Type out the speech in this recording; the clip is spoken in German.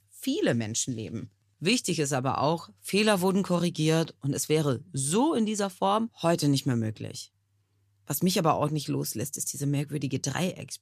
viele Menschenleben. Wichtig ist aber auch, Fehler wurden korrigiert und es wäre so in dieser Form heute nicht mehr möglich. Was mich aber ordentlich loslässt, ist diese merkwürdige